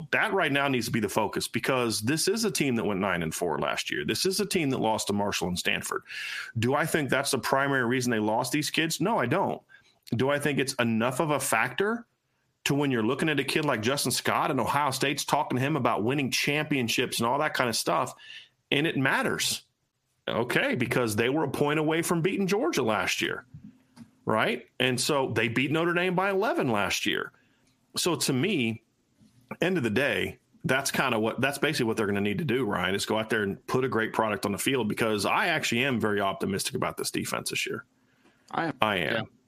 that right now needs to be the focus because this is a team that went nine and four last year. This is a team that lost to Marshall and Stanford. Do I think that's the primary reason they lost these kids? No, I don't. Do I think it's enough of a factor to when you're looking at a kid like Justin Scott and Ohio State's talking to him about winning championships and all that kind of stuff, and it matters, okay? Because they were a point away from beating Georgia last year, right? And so they beat Notre Dame by eleven last year. So to me, end of the day, that's kind of what that's basically what they're going to need to do, Ryan, is go out there and put a great product on the field. Because I actually am very optimistic about this defense this year. I am. I am.